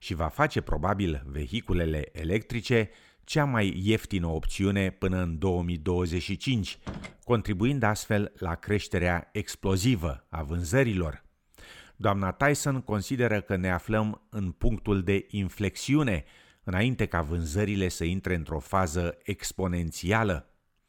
și va face probabil vehiculele electrice cea mai ieftină opțiune până în 2025, contribuind astfel la creșterea explozivă a vânzărilor. Doamna Tyson consideră că ne aflăm în punctul de inflexiune, înainte ca vânzările să intre într-o fază exponențială.